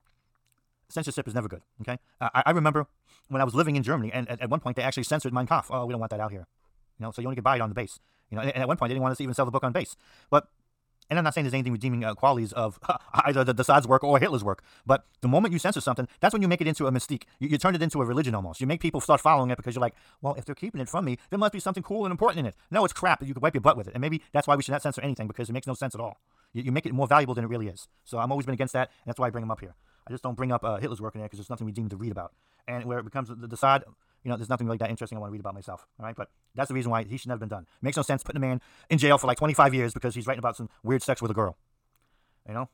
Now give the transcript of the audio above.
censorship is never good. Okay, uh, I, I remember when I was living in Germany, and at, at one point they actually censored Mein Kampf. Oh, we don't want that out here, you know. So you only could buy it on the base, you know. And, and at one point they didn't want us to even sell the book on base, but. And I'm not saying there's anything redeeming uh, qualities of uh, either the the work or Hitler's work but the moment you censor something that's when you make it into a mystique you you turn it into a religion almost you make people start following it because you're like well if they're keeping it from me there must be something cool and important in it no it's crap you could wipe your butt with it and maybe that's why we should not censor anything because it makes no sense at all you you make it more valuable than it really is so I'm always been against that, and that's why I bring him up here. I just don't bring up uh, Hitler's work in there because there's nothing redeeming to read about. and where it becomes the, the, the sod, you know, there's nothing really that interesting I want to read about myself, all right but that's the reason why he should never have been done. It makes no sense putting a man in jail for like 25 years because he's writing about some weird sex with a girl. you know